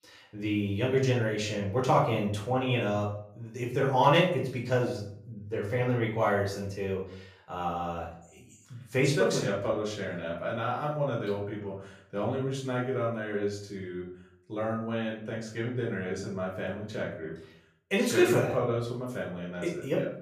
the younger generation, we're talking 20 and up. If they're on it, it's because their family requires them to. Uh Facebook definitely a photo sharing app. And I, I'm one of the old people. The only reason I get on there is to learn when Thanksgiving dinner is in my family chat group. And it's Share good for the photos with my family and that's it. it. Yep. Yeah.